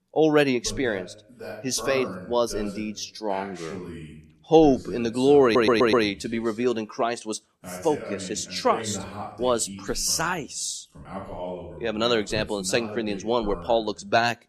Already experienced, his faith was indeed stronger. Hope in the glory to be revealed in Christ was focused. His trust was precise. We have another example in 2 Corinthians 1 where Paul looks back